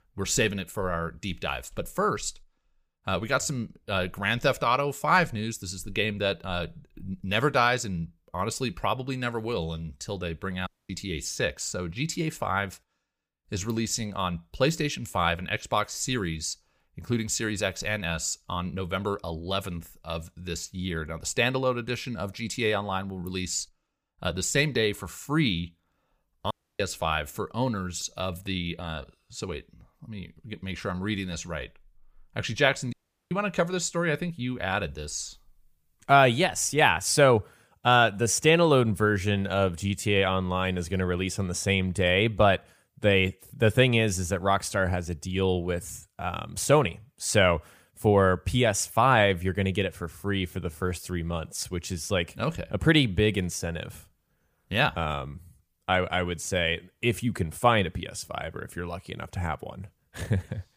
we're saving it for our deep dive. But first, uh, we got some uh, grand theft auto 5 news this is the game that uh, never dies and honestly probably never will until they bring out gta 6 so gta 5 is releasing on playstation 5 and xbox series including series x and s on november 11th of this year now the standalone edition of gta online will release uh, the same day for free on ps5 for owners of the uh, so wait let me get, make sure i'm reading this right Actually Jackson, do you want to cover this story? I think you added this. Uh yes, yeah. So, uh the standalone version of GTA Online is going to release on the same day, but they the thing is is that Rockstar has a deal with um Sony. So, for PS5, you're going to get it for free for the first 3 months, which is like okay. a pretty big incentive. Yeah. Um I I would say if you can find a PS5 or if you're lucky enough to have one.